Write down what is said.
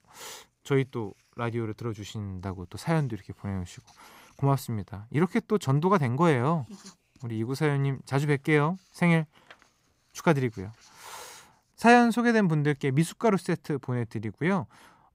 저희 또 라디오를 들어주신다고 또 사연도 이렇게 보내주시고 고맙습니다. 이렇게 또 전도가 된 거예요. 우리 이구사연님 자주 뵐게요. 생일 축하드리고요. 사연 소개된 분들께 미숫가루 세트 보내드리고요.